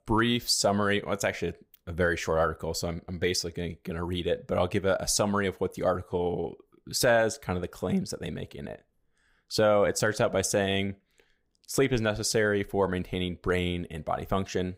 brief summary. Well, It's actually a very short article, so I'm, I'm basically going to read it, but I'll give a, a summary of what the article says, kind of the claims that they make in it. So it starts out by saying. Sleep is necessary for maintaining brain and body function.